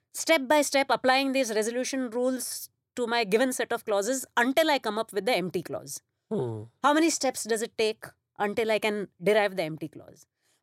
step by step applying these resolution rules to my given set of clauses until i come up with the empty clause hmm. how many steps does it take until i can derive the empty clause